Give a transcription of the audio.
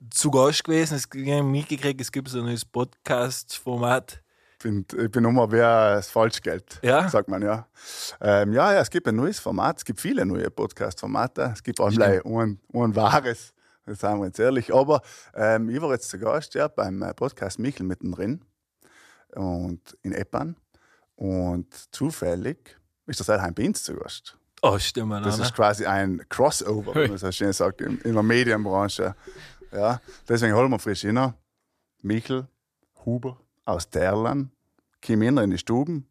zu Gast gewesen, mir mitgekriegt, es gibt so ein neues Podcast-Format? Ich bin, ich bin immer wieder das Falschgeld, ja? sagt man, ja. Ähm, ja. Ja, es gibt ein neues Format, es gibt viele neue Podcast-Formate, es gibt auch ein, ein, ein wahres, sagen sagen wir jetzt ehrlich, aber ähm, ich war jetzt zu Gast ja, beim Podcast Michel mit dem RIN in Eppern und zufällig ist der zu Gast. Oh, das Teilheim Pinszügost. Ah stimmt mal. Das auch, ist ne? quasi ein Crossover, wie man so in der Medienbranche. Ja, deswegen holen wir frisch Michel Huber aus Thierlan, Kim in die Stuben